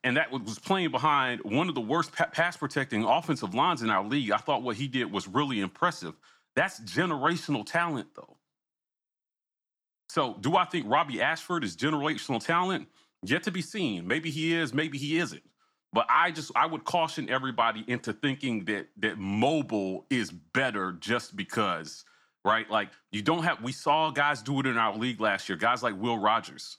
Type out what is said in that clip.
and that was playing behind one of the worst pass protecting offensive lines in our league. I thought what he did was really impressive. That's generational talent though. So, do I think Robbie Ashford is generational talent? Yet to be seen. Maybe he is, maybe he isn't. But I just I would caution everybody into thinking that that mobile is better just because, right? Like you don't have we saw guys do it in our league last year. Guys like Will Rogers.